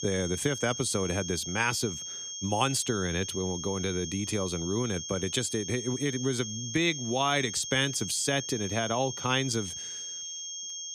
the, the fifth episode had this massive monster in it we won't go into the details and ruin it but it just it it, it was a big wide expansive set and it had all kinds of